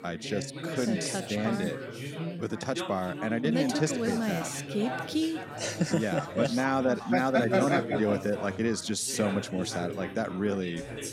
I just couldn't the stand bar. it with a touch bar. And I didn't anticipate And they took away my that. escape key. yeah, but now that now that I don't have to deal with it, like it is just so much more sad. Like that really